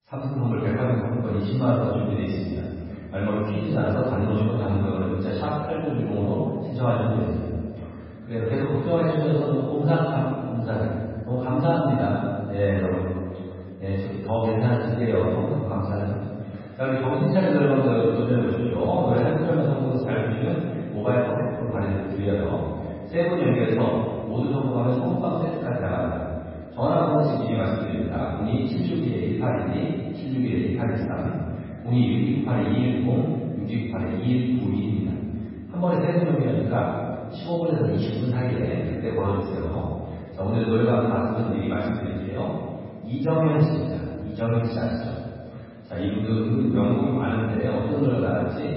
3승 선물 백화점 상품권 20만 원권 준비되어 있습니다. 말머리 퀴즈 달아서 단문5 0원 장문백원에 문자 샵 8910으로 신청하시면 됩니다. 그래요. 계속 걱정해 주셔서 너무 검사 검사래. 너무 감사합니다. 네, 여러분. 예, 저렇게 더 괜찮아질게요. 너무 감사해요. 자, 우리 정신차려 노래방도 여러분 도전해 보십시오. 노래 한 수절만 성공해서 잘 부르시면 모바일 커피 쿠폰 발휘 드려요. 세분 연결해서 모두 성공하면 소금빵 세트까지 나갑니다. 전화번호 즉 미리 말씀드립니다. 02761-1812, 761-1813, 026298-2190, 6298-2191입니다. 한 번에 세분 연결하니까 15분에서 20분 사이에 그때 걸어 주세요. 자, 오늘의 노래방 가수는 미리 말씀드릴게요. 이정현씨입니다. 이정현씨 아시죠? 자 이분도 은근히 명곡이 많은데 어떤 노래가 나갈지